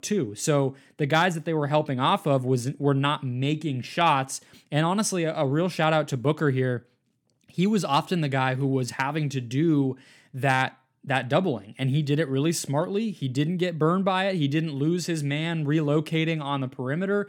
two. So the guys that they were helping off of was were not making shots. And honestly, a, a real shout out to Booker here. He was often the guy who was having to do that that doubling, and he did it really smartly. He didn't get burned by it. He didn't lose his man relocating on the perimeter.